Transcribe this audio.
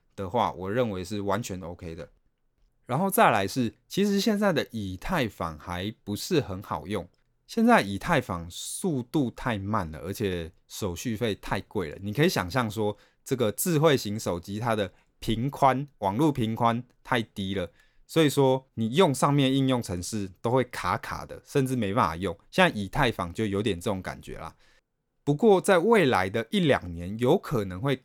的话，我认为是完全 OK 的。然后再来是，其实现在的以太坊还不是很好用，现在以太坊速度太慢了，而且手续费太贵了。你可以想象说，这个智慧型手机它的频宽网络频宽太低了，所以说你用上面应用程式都会卡卡的，甚至没办法用。现在以太坊就有点这种感觉啦。不过，在未来的一两年，有可能会